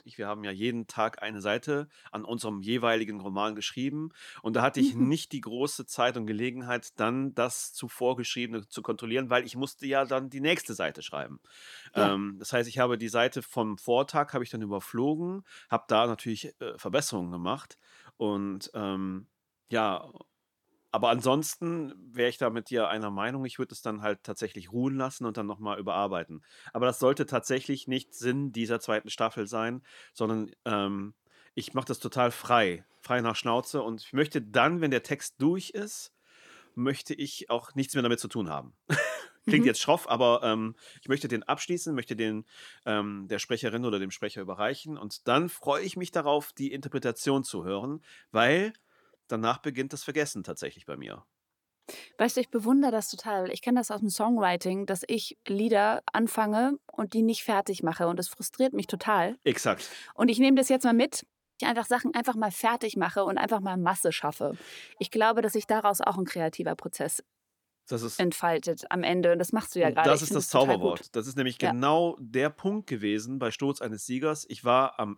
ich, wir haben ja jeden Tag eine Seite an unserem jeweiligen Roman geschrieben. Und da hatte ich nicht die große Zeit und Gelegenheit, dann das zuvor geschriebene zu kontrollieren, weil ich musste ja dann die nächste Seite schreiben. Ja. Ähm, das heißt, ich habe die Seite vom Vortag, habe ich dann überflogen, habe da natürlich äh, Verbesserungen gemacht und ähm, ja, aber ansonsten wäre ich da mit dir einer Meinung, ich würde es dann halt tatsächlich ruhen lassen und dann nochmal überarbeiten. Aber das sollte tatsächlich nicht Sinn dieser zweiten Staffel sein, sondern ähm, ich mache das total frei, frei nach Schnauze. Und ich möchte dann, wenn der Text durch ist, möchte ich auch nichts mehr damit zu tun haben. Klingt jetzt schroff, aber ähm, ich möchte den abschließen, möchte den ähm, der Sprecherin oder dem Sprecher überreichen. Und dann freue ich mich darauf, die Interpretation zu hören, weil... Danach beginnt das Vergessen tatsächlich bei mir. Weißt du, ich bewundere das total. Ich kenne das aus dem Songwriting, dass ich Lieder anfange und die nicht fertig mache. Und das frustriert mich total. Exakt. Und ich nehme das jetzt mal mit, ich einfach Sachen einfach mal fertig mache und einfach mal Masse schaffe. Ich glaube, dass sich daraus auch ein kreativer Prozess das ist entfaltet am Ende. Und das machst du ja das gerade. Ist das ist das Zauberwort. Gut. Das ist nämlich ja. genau der Punkt gewesen bei Sturz eines Siegers. Ich war am